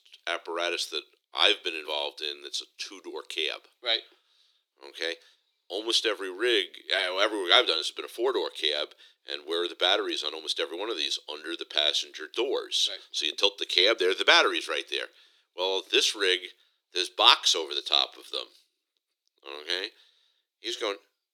apparatus that I've been involved in that's a two door cab, right? Okay, almost every rig, every rig I've done this has been a four door cab, and where are the batteries on almost every one of these? Under the passenger doors. Right. So you tilt the cab there, are the batteries right there. Well, this rig. This box over the top of them, okay? He's going.